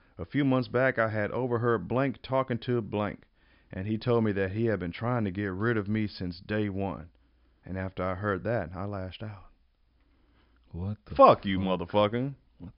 A few months back I had overheard Blank talking to Blank and he told me that he had been trying to get rid of me since day one. And after I heard that, I lashed out. What? the Fuck, fuck you, fuck. motherfucking! What